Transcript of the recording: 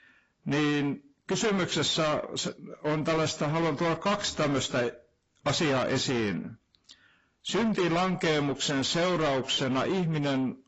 niin kysymyksessä on tällaista, haluan tuoda kaksi tämmöistä asiaa esiin lankeemuksen seurauksena ihminen